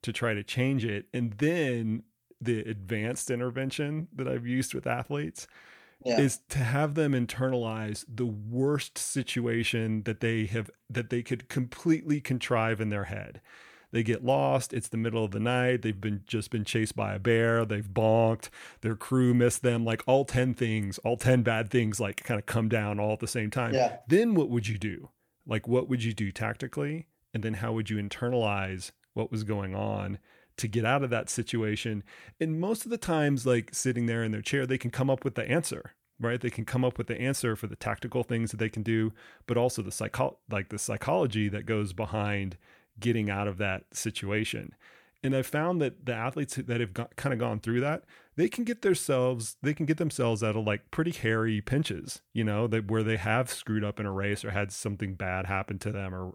to try to change it? And then the advanced intervention that i've used with athletes yeah. is to have them internalize the worst situation that they have that they could completely contrive in their head. They get lost, it's the middle of the night, they've been just been chased by a bear, they've bonked, their crew miss them like all 10 things, all 10 bad things like kind of come down all at the same time. Yeah. Then what would you do? Like what would you do tactically? And then how would you internalize what was going on? to get out of that situation. And most of the times like sitting there in their chair, they can come up with the answer, right? They can come up with the answer for the tactical things that they can do, but also the psych like the psychology that goes behind getting out of that situation. And I found that the athletes that have got, kind of gone through that, they can get themselves, they can get themselves out of like pretty hairy pinches, you know, that where they have screwed up in a race or had something bad happen to them or